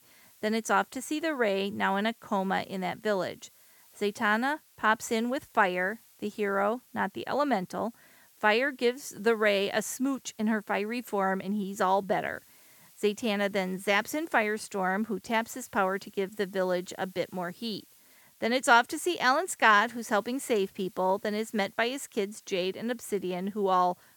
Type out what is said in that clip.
Then it's off to see the Ray, now in a coma in that village. Zaytana pops in with Fire, the hero, not the elemental. Fire gives the Ray a smooch in her fiery form, and he's all better. Zaytana then zaps in Firestorm, who taps his power to give the village a bit more heat then it's off to see alan scott who's helping save people then is met by his kids jade and obsidian who all